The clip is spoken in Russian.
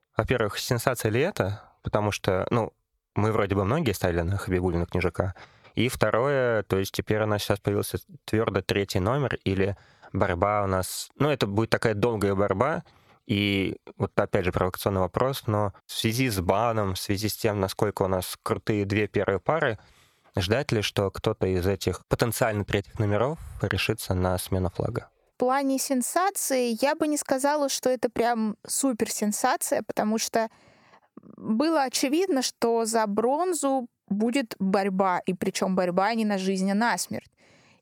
Во-первых, сенсация ли это? Потому что, ну, мы вроде бы многие ставили на Хабибульного Книжука. И второе, то есть теперь у нас сейчас появился твердо третий номер, или борьба у нас... Ну, это будет такая долгая борьба, и вот опять же провокационный вопрос, но в связи с баном, в связи с тем, насколько у нас крутые две первые пары, Ждать ли, что кто-то из этих потенциально третьих номеров решится на смену флага? В плане сенсации я бы не сказала, что это прям суперсенсация, потому что было очевидно, что за бронзу будет борьба, и причем борьба не на жизнь, а на смерть.